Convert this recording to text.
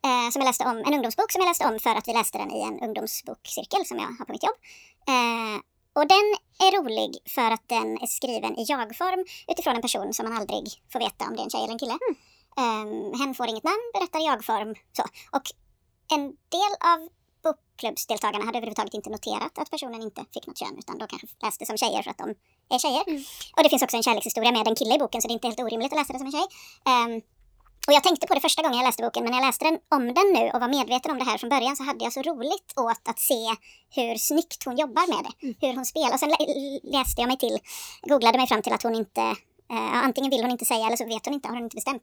som jag läste om, en ungdomsbok som jag läste om för att vi läste den i en ungdomsbokcirkel som jag har på mitt jobb. Uh, och den är rolig för att den är skriven i jagform utifrån en person som man aldrig får veta om det är en tjej eller en kille. Mm. Um, hen får inget namn, berättar i jagform. Så. Och en del av bokklubbsdeltagarna hade överhuvudtaget inte noterat att personen inte fick något kön utan då kanske läste som tjejer för att de är tjejer. Mm. Och det finns också en kärlekshistoria med den killen i boken så det är inte helt orimligt att läsa det som en tjej. Um. Och jag tänkte på det första gången jag läste boken men när jag läste den om den nu och var medveten om det här från början så hade jag så roligt åt att se hur snyggt hon jobbar med det, mm. hur hon spelar. Och sen lä- läste jag mig till, googlade mig fram till att hon inte Uh, antingen vill hon inte säga eller så vet hon inte, har hon inte